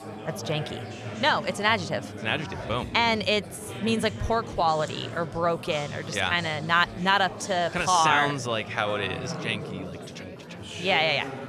That's janky. No, it's an adjective. It's an adjective. Boom. And it means like poor quality or broken or just yeah. kind of not, not up to it par. kind of sounds like how it is janky, like da chunk, da chunk. Yeah, yeah, yeah.